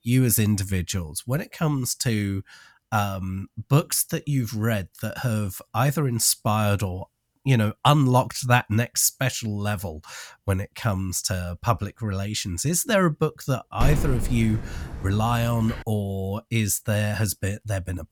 you as individuals, when it comes to um, books that you've read that have either inspired or you know, unlocked that next special level when it comes to public relations. Is there a book that either of you rely on, or is there has been there been a